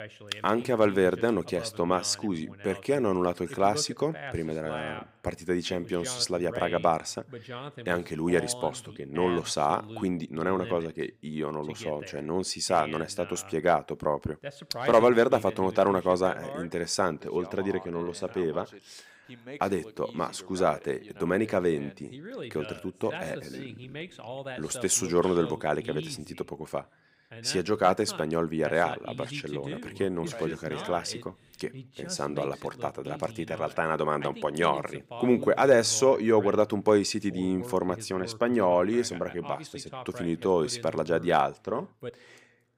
Anche a Valverde hanno chiesto "Ma scusi, perché hanno annullato il classico prima della partita di Champions Slavia Praga-Barça?" e anche lui ha risposto che non lo sa, quindi non è una cosa che io non lo so, cioè non si sa, non è stato spiegato proprio. Però Valverde ha fatto notare una cosa interessante, oltre a dire che non lo sapeva, ha detto "Ma scusate, domenica 20 che oltretutto è l... Lo stesso giorno del vocale che avete sentito poco fa, si è giocata in spagnol via Real a Barcellona perché non si può giocare il classico? Che pensando alla portata della partita, in realtà è una domanda un po' gnorri. Comunque, adesso io ho guardato un po' i siti di informazione spagnoli e sembra che basta, sia tutto finito e si parla già di altro.